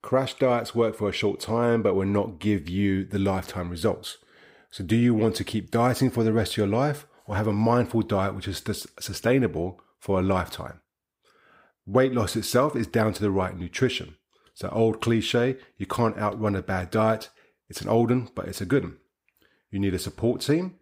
Crash diets work for a short time but will not give you the lifetime results. So, do you want to keep dieting for the rest of your life or have a mindful diet which is sustainable for a lifetime? Weight loss itself is down to the right nutrition. So, old cliche you can't outrun a bad diet. It's an olden, but it's a good one. You need a support team.